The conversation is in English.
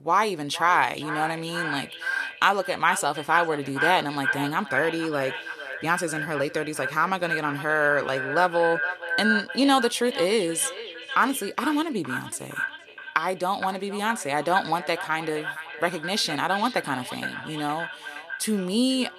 why even try? You know what I mean? Like I look at myself, if I were to do that and I'm like, dang, I'm 30, like Beyonce's in her late thirties, like how am I gonna get on her like level? And you know, the truth is, honestly, I don't wanna be Beyonce. I don't want to be Beyonce. I don't want that kind of recognition, I don't want that kind of fame, you know? To me,